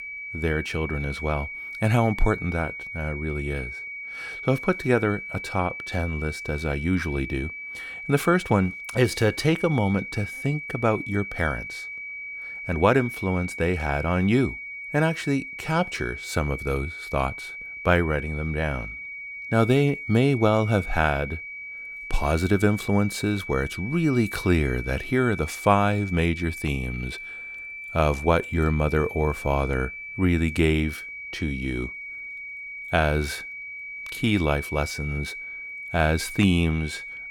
Their children as well, and how important that uh, really is. So, I've put together a top 10 list as I usually do. And the first one is to take a moment to think about your parents and what influence they had on you, and actually capture some of those thoughts by writing them down. Now, they may well have had positive influences where it's really clear that here are the five major themes of what your mother or father. Really gave to you as key life lessons, as themes